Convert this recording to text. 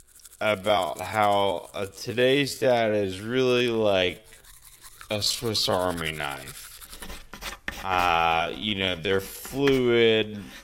about how a today's dad is really like a Swiss Army knife. Uh, you know, they're fluid.